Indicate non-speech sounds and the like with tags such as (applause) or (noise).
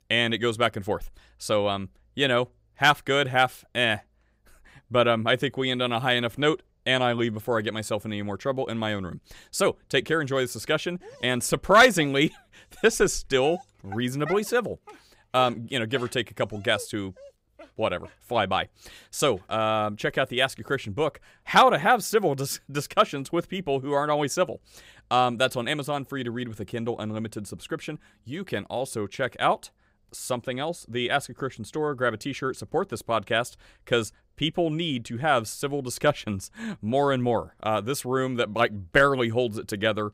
and it goes back and forth. So, um, you know, half good, half eh. But um, I think we end on a high enough note, and I leave before I get myself in any more trouble in my own room. So take care, enjoy this discussion, and surprisingly, (laughs) this is still reasonably civil. Um, you know, give or take a couple guests who. Whatever, fly by. So, um, check out the Ask a Christian book, How to Have Civil Dis- Discussions with People Who Aren't Always Civil. Um, that's on Amazon, free to read with a Kindle Unlimited subscription. You can also check out. Something else, the Ask a Christian store, grab a t shirt, support this podcast because people need to have civil discussions more and more. Uh, this room that like barely holds it together